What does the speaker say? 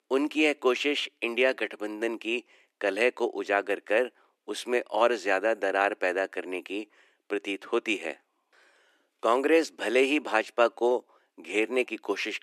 उनकी यह है कोशिश इंडिया गठबंधन की कलह को उजागर कर उसमें और ज्यादा दरार पैदा करने की प्रतीत होती है कांग्रेस भले ही भाजपा को घेरने की कोशिश